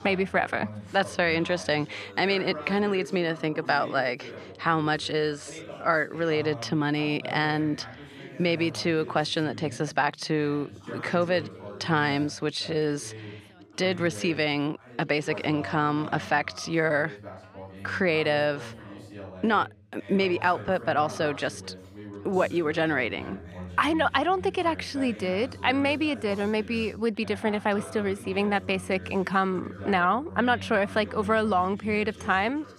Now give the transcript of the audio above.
maybe forever." That's very interesting. I mean, it kind of leads me to think about like how much is art related to money, and maybe to a question that takes us back to COVID times, which is, did receiving a basic income affect your creative, not maybe output, but also just what you were generating? I know I don't think it actually did. I maybe it did, or maybe it would be different if I was still receiving that basic income now. I'm not sure if like over a long period of time